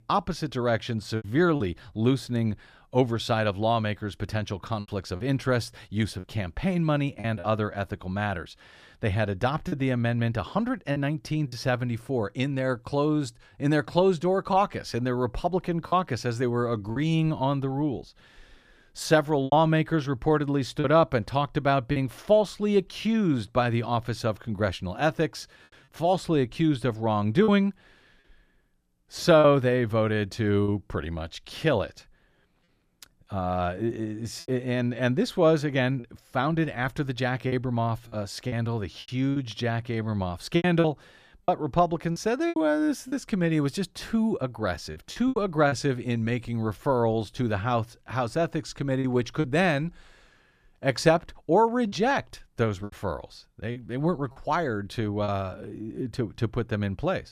opposite direction, severely loosening. Oversight of lawmakers' potential conflicts of interest, use of campaign money, and other ethical matters. They had adopted the amendment 119 to 74 in their, closed, in their closed door caucus, in their Republican caucus, as they were agreeing on the rules. Several lawmakers reportedly stood up and talked about being falsely accused by the Office of Congressional Ethics, falsely accused of wrongdoing. So they voted to pretty much kill it. Uh, and and this was, again, founded after the Jack Abramoff uh, scandal, the huge Jack Abramoff scandal. But Republicans said they were this this committee was just too aggressive, too aggressive in making referrals to the House House Ethics Committee, which could then. Accept or reject those referrals. They they weren't required to uh, to to put them in